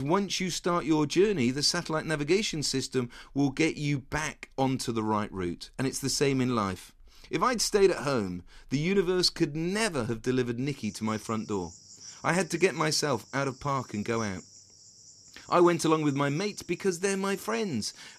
once you start your journey the satellite navigation system will get you back onto the right route and it's the same in life if i'd stayed at home the universe could never have delivered nikki to my front door i had to get myself out of park and go out I went along with my mates because they're my friends